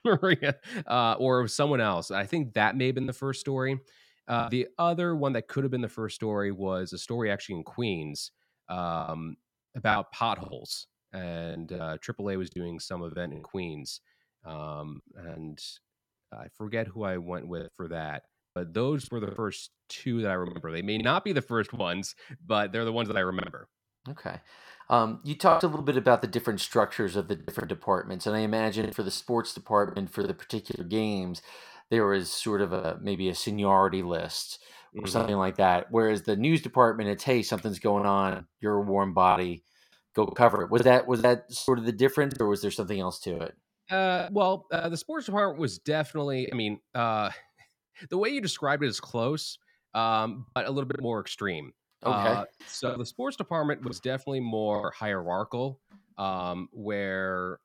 Maria, uh, or was someone else. I think that may have been the first story. Uh, the other one that could have been the first story was a story actually in Queens. Um, about potholes, and uh, AAA was doing some event in Queens. Um, and I forget who I went with for that, but those were the first two that I remember. They may not be the first ones, but they're the ones that I remember. Okay. Um, you talked a little bit about the different structures of the different departments, and I imagine for the sports department, for the particular games, there was sort of a maybe a seniority list or mm-hmm. something like that. Whereas the news department, it's hey, something's going on. You're a warm body, go cover it. Was that was that sort of the difference, or was there something else to it? Uh, well, uh, the sports department was definitely. I mean, uh, the way you described it is close, um, but a little bit more extreme. Okay. Uh, so the sports department was definitely more hierarchical. Um, where,